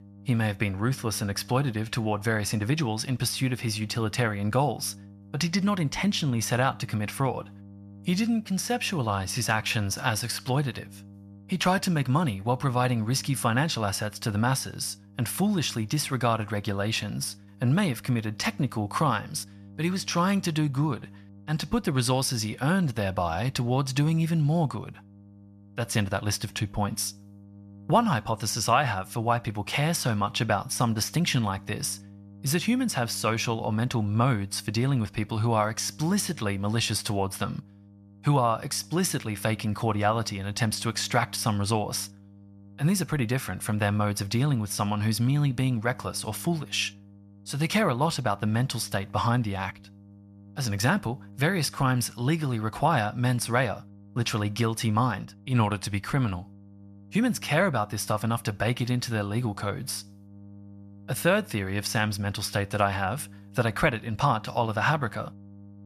He may have been ruthless and exploitative toward various individuals in pursuit of his utilitarian goals, but he did not intentionally set out to commit fraud. He didn't conceptualize his actions as exploitative. He tried to make money while providing risky financial assets to the masses and foolishly disregarded regulations and may have committed technical crimes, but he was trying to do good and to put the resources he earned thereby towards doing even more good. That's the end of that list of 2 points. One hypothesis I have for why people care so much about some distinction like this is that humans have social or mental modes for dealing with people who are explicitly malicious towards them, who are explicitly faking cordiality in attempts to extract some resource. And these are pretty different from their modes of dealing with someone who's merely being reckless or foolish. So they care a lot about the mental state behind the act. As an example, various crimes legally require mens rea, literally guilty mind, in order to be criminal. Humans care about this stuff enough to bake it into their legal codes. A third theory of Sam's mental state that I have, that I credit in part to Oliver Habricker.